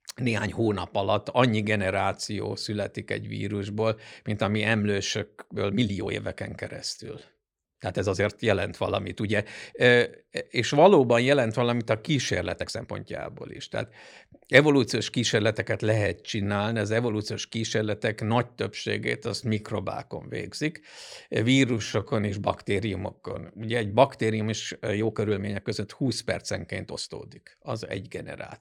néhány hónap alatt annyi generáció születik egy vírusból, mint ami emlősökből millió éveken keresztül. Tehát ez azért jelent valamit, ugye? És valóban jelent valamit a kísérletek szempontjából is. Tehát evolúciós kísérleteket lehet csinálni, az evolúciós kísérletek nagy többségét az mikrobákon végzik, vírusokon és baktériumokon. Ugye egy baktérium is jó körülmények között 20 percenként osztódik. Az egy